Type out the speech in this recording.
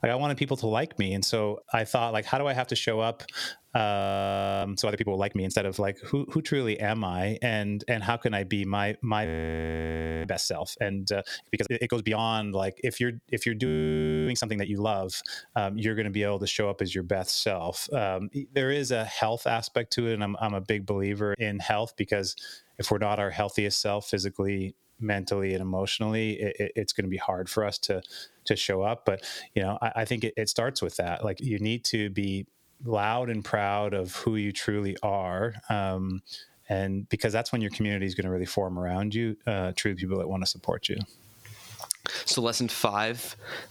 like I wanted people to like me. And so I thought, like, how do I have to show up? Um, so other people will like me instead of like, who, who truly am I and, and how can I be my, my best self? And, uh, because it, it goes beyond, like, if you're, if you're doing something that you love, um, you're going to be able to show up as your best self. Um, there is a health aspect to it. And I'm, I'm a big believer in health because if we're not our healthiest self physically, mentally, and emotionally, it, it, it's going to be hard for us to, to show up. But, you know, I, I think it, it starts with that. Like you need to be. Loud and proud of who you truly are, um, and because that's when your community is going to really form around you—true uh, people that want to support you. So, lesson five: